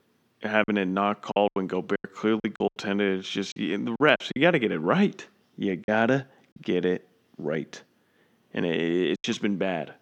having it not called when Gobert clearly goaltended. It's just the refs. You gotta get it right. You gotta get it right, and it's just been bad.